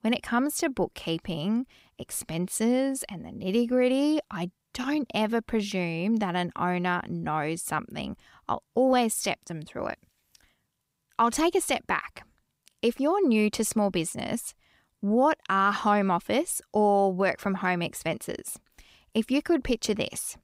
When it comes to bookkeeping, expenses, and the nitty gritty, I don't ever presume that an owner knows something. I'll always step them through it. I'll take a step back. If you're new to small business, what are home office or work from home expenses? If you could picture this.